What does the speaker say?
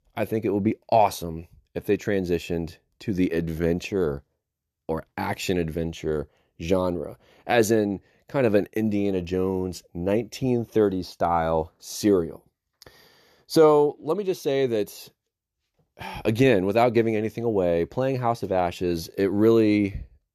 i think it would be awesome if they transitioned to the adventure or action adventure genre as in kind of an indiana jones 1930s style serial so let me just say that Again, without giving anything away, playing House of Ashes, it really